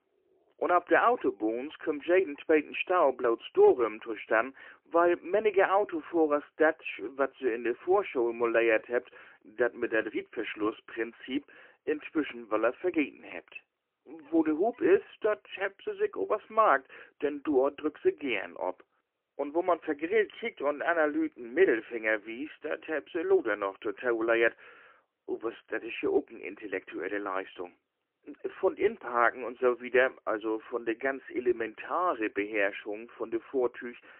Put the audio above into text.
Und ab der Autobahn kommt jaden zweite Stau, blauts Dorem zu weil männige Autofahrer das, was sie in der Vorschau mal habt, das mit dem Riedverschlussprinzip, inzwischen voller vergessen habt. Wo der Hub ist, dort habt sie sich o was magt, denn dort drücken sie gern ob. Und wo man vergrillt kickt und Analyten Mittelfinger wies, da habt sie loder noch to laiert o'was was das ja auch eine intellektuelle Leistung. Von Inparken Parken und so wieder, also von der ganz elementare Beherrschung von der Vortüch,